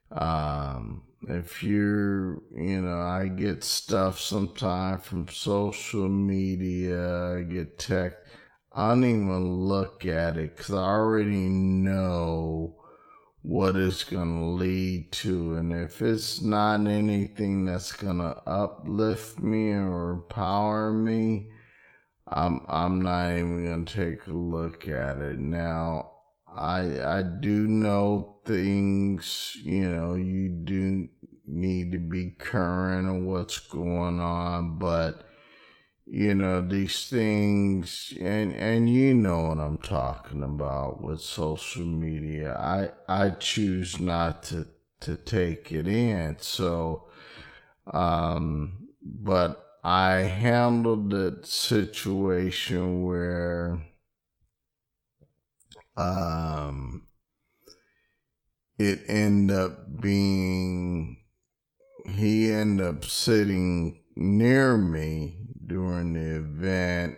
Um, if you're, you know, I get stuff sometimes from social media, I get tech, I don't even look at it because I already know what it's going to lead to. And if it's not anything that's going to uplift me or empower me, I'm, I'm not even going to take a look at it. Now, I, I, do know things, you know, you do need to be current on what's going on, but you know, these things, and, and you know what I'm talking about with social media. I, I, choose not to, to take it in. So, um, but I handled a situation where, um, it ended up being, he ended up sitting near me during the event